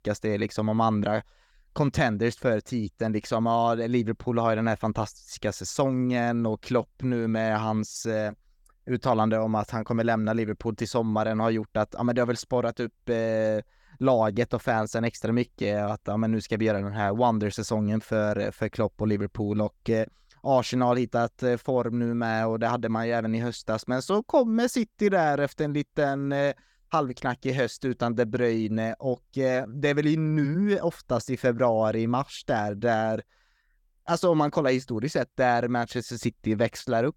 det liksom om andra Contenders för titeln, liksom. Ja, Liverpool har ju den här fantastiska säsongen och Klopp nu med hans eh, uttalande om att han kommer lämna Liverpool till sommaren har gjort att, ja men det har väl sporrat upp eh, laget och fansen extra mycket. Att, ja, men nu ska vi göra den här wonder-säsongen för, för Klopp och Liverpool och eh, Arsenal har hittat eh, form nu med och det hade man ju även i höstas men så kommer City där efter en liten eh, Halvknack i höst utan De Bruyne och det är väl ju nu oftast i februari, mars där, där. Alltså om man kollar historiskt sett där Manchester City växlar